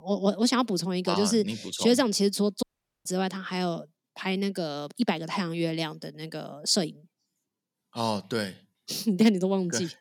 我我我想要补充一个，啊、就是学长其实除了做之外，他还有拍那个《一百个太阳月亮》的那个摄影。哦，对。但你都忘记